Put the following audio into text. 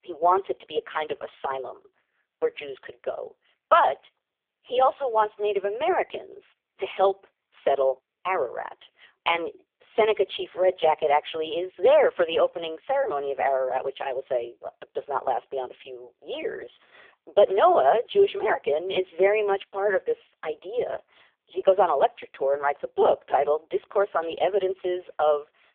He wants it to be a kind of asylum where Jews could go. but he also wants Native Americans to help settle Ararat. And Seneca Chief Red Jacket actually is there for the opening ceremony of Ararat, which I will say does not last beyond a few years. But Noah, Jewish American, is very much part of this idea. He goes on a lecture tour and writes a book titled Discourse on the Evidences of